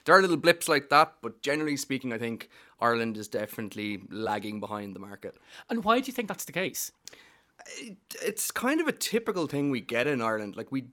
there are little blips like that, but generally speaking, I think Ireland is definitely lagging behind the market. And why do you think that's the case? It's kind of a typical thing we get in Ireland. Like we